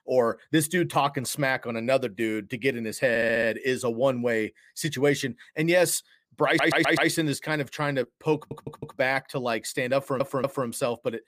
or this dude talking smack on another dude to get in his head is a one way situation and yes Bryson is kind of trying to poke back to like stand up for himself, but it